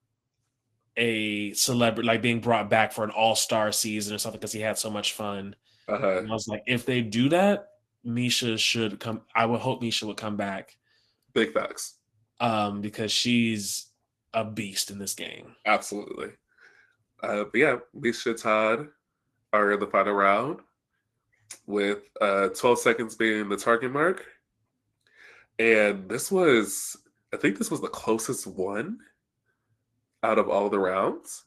a celebrity like being brought back for an All Star season or something, because he had so much fun. Uh-huh. And I was like if they do that Misha should come I would hope Misha would come back big facts um, because she's a beast in this game absolutely uh, but yeah Misha Todd are in the final round with uh, twelve seconds being the target mark and this was I think this was the closest one out of all the rounds